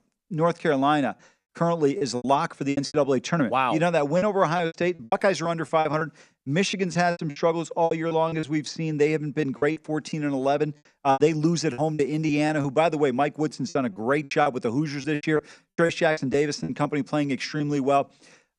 north carolina currently is a lock for the ncaa tournament wow you know that win over ohio state buckeyes are under 500 michigan's had some struggles all year long as we've seen they haven't been great 14 and 11 uh, they lose at home to indiana who by the way mike woodson's done a great job with the hoosiers this year trace jackson-davison company playing extremely well